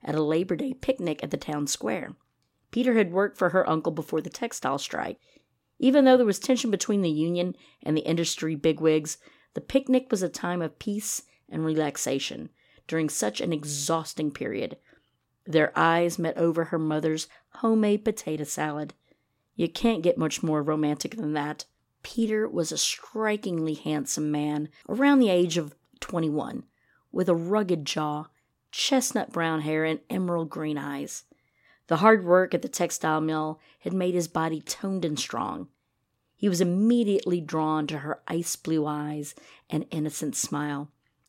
at a Labor Day picnic at the town square. Peter had worked for her uncle before the textile strike. Even though there was tension between the union and the industry bigwigs, the picnic was a time of peace and relaxation during such an exhausting period their eyes met over her mother's homemade potato salad you can't get much more romantic than that peter was a strikingly handsome man around the age of 21 with a rugged jaw chestnut brown hair and emerald green eyes the hard work at the textile mill had made his body toned and strong he was immediately drawn to her ice blue eyes and innocent smile